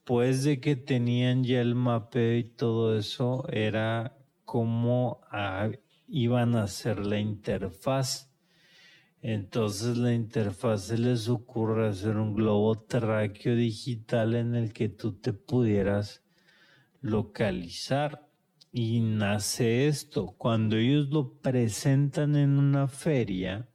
de que tenían ya el mapeo y todo eso era cómo a, iban a hacer la interfaz entonces la interfaz se les ocurre hacer un globo terráqueo digital en el que tú te pudieras localizar y nace esto. Cuando ellos lo presentan en una feria,